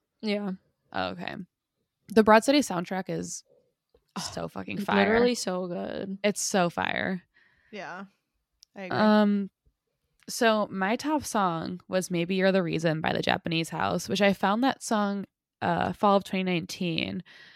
Yeah. Oh, okay. The Broad City soundtrack is oh, so fucking fire. Literally, so good. It's so fire. Yeah. I agree. Um. So my top song was Maybe You're the Reason by The Japanese House which I found that song uh fall of 2019.